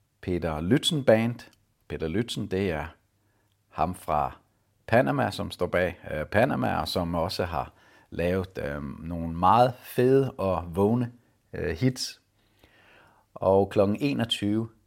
Peter Lytzen band. Peter Lytzen, det er ham fra Panama, som står bag Panama, og som også har lavet nogle meget fede og vågne hits. Og kl. 21,